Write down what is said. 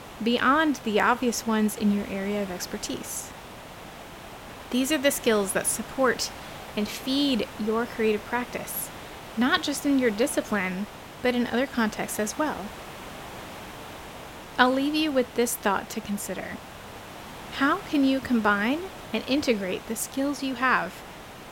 beyond the obvious ones in your area of expertise. These are the skills that support and feed your creative practice, not just in your discipline, but in other contexts as well. I'll leave you with this thought to consider How can you combine and integrate the skills you have?